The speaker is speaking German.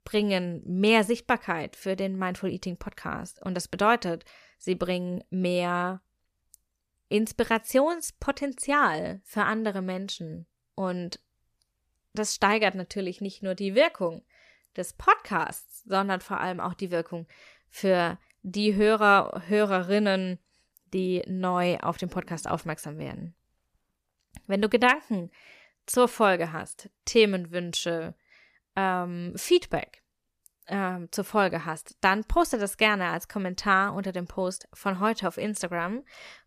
bringen mehr Sichtbarkeit für den Mindful-Eating-Podcast. Und das bedeutet, sie bringen mehr Inspirationspotenzial für andere Menschen und und das steigert natürlich nicht nur die Wirkung des Podcasts, sondern vor allem auch die Wirkung für die Hörer, Hörerinnen, die neu auf den Podcast aufmerksam werden. Wenn du Gedanken zur Folge hast, Themenwünsche, ähm, Feedback ähm, zur Folge hast, dann poste das gerne als Kommentar unter dem Post von heute auf Instagram.